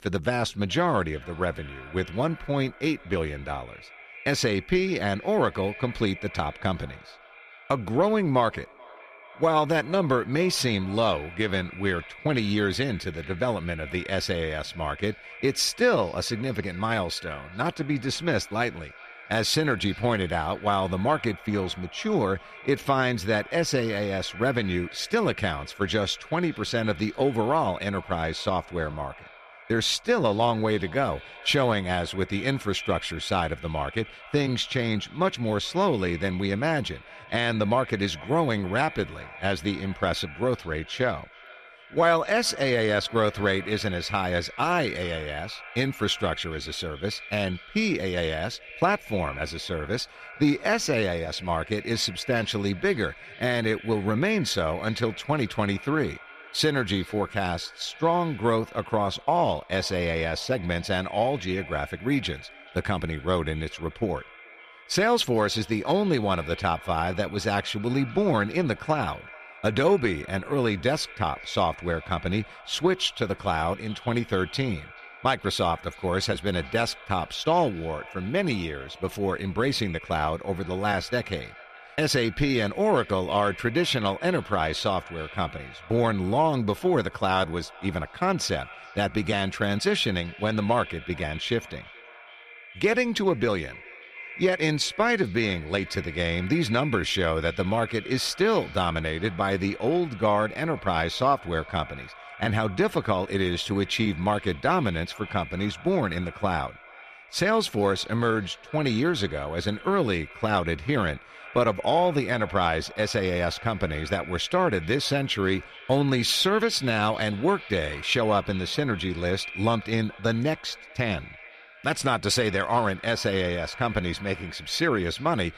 the vast majority of the revenue with $1.8 billion. SAP and Oracle complete the top companies. A growing market. While that number may seem low given we're 20 years into the development of the SAS market, it's still a significant milestone not to be dismissed lightly. As Synergy pointed out, while the market feels mature, it finds that SAAS revenue still accounts for just 20% of the overall enterprise software market. There's still a long way to go, showing as with the infrastructure side of the market, things change much more slowly than we imagine, and the market is growing rapidly as the impressive growth rates show. While SAAS growth rate isn't as high as IAAS, Infrastructure as a Service, and PAAS, Platform as a Service, the SAAS market is substantially bigger and it will remain so until 2023. Synergy forecasts strong growth across all SAAS segments and all geographic regions, the company wrote in its report. Salesforce is the only one of the top five that was actually born in the cloud. Adobe, an early desktop software company, switched to the cloud in 2013. Microsoft, of course, has been a desktop stalwart for many years before embracing the cloud over the last decade. SAP and Oracle are traditional enterprise software companies born long before the cloud was even a concept that began transitioning when the market began shifting. Getting to a billion. Yet, in spite of being late to the game, these numbers show that the market is still dominated by the old guard enterprise software companies and how difficult it is to achieve market dominance for companies born in the cloud. Salesforce emerged 20 years ago as an early cloud adherent, but of all the enterprise SAAS companies that were started this century, only ServiceNow and Workday show up in the synergy list lumped in the next 10. That's not to say there aren't SAAS companies making some serious money,